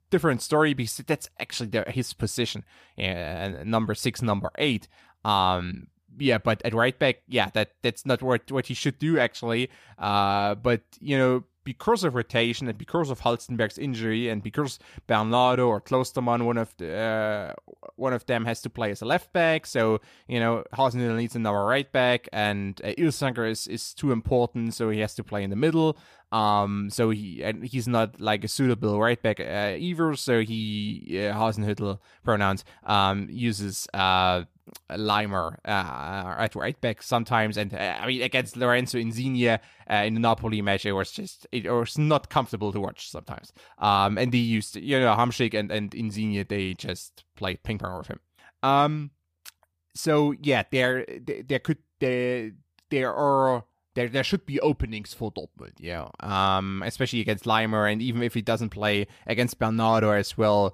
different story because that's actually the, his position and yeah, number six, number eight. Um, yeah, but at right back, yeah, that, that's not what what he should do actually. Uh, but you know. Because of rotation and because of Halstenberg's injury and because Bernardo or Klostermann, one of the, uh, one of them has to play as a left back. So you know Halstenberg needs another right back, and uh, Ilisanker is is too important, so he has to play in the middle. Um, so he and he's not like a suitable right back uh, either. So he uh, Hassenhütter pronouns um, uses uh. Uh, Limer at uh, right, right back sometimes, and uh, I mean against Lorenzo Insigne uh, in the Napoli match, it was just it was not comfortable to watch sometimes. Um, and they used to, you know Hamsik and and Insigne they just played ping pong with him. Um, so yeah, there there, there could there, there are there, there should be openings for Dortmund, yeah. You know? Um, especially against Limer, and even if he doesn't play against Bernardo as well.